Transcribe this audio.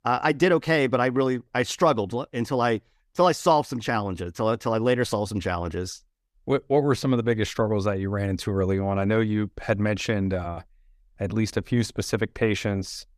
uh, I did okay, but I really I struggled until I until I solved some challenges. Until, until I later solved some challenges. What what were some of the biggest struggles that you ran into early on? I know you had mentioned uh, at least a few specific patients.